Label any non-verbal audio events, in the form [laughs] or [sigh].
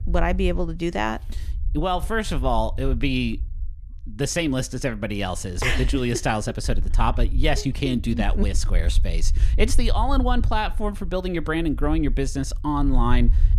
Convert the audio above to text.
would I be able to do that? Well, first of all, it would be. The same list as everybody else's with the Julia [laughs] Styles episode at the top, but yes, you can do that with Squarespace. It's the all-in-one platform for building your brand and growing your business online.